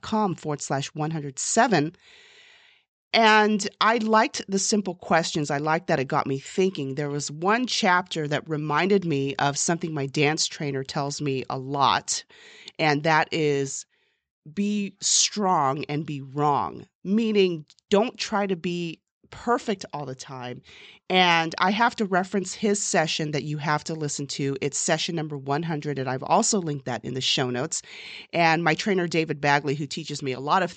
107. And I liked the simple questions. I liked that it got me thinking. There was one chapter that reminded me of something my dance trainer tells me a lot. And that is be strong and be wrong, meaning don't try to be Perfect all the time. And I have to reference his session that you have to listen to. It's session number 100, and I've also linked that in the show notes. And my trainer, David Bagley, who teaches me a lot of